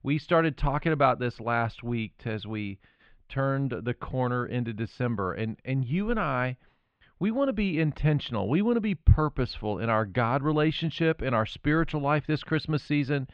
we started talking about this last week as we turned the corner into december and and you and i. We want to be intentional. We want to be purposeful in our God relationship in our spiritual life this Christmas season.